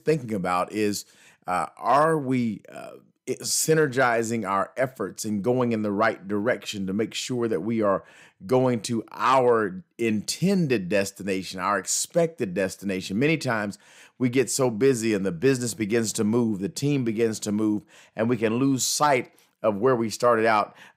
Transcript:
thinking about is, uh, are we uh, synergizing our efforts and going in the right direction to make sure that we are going to our intended destination, our expected destination? Many times we get so busy and the business begins to move, the team begins to move, and we can lose sight of where we started out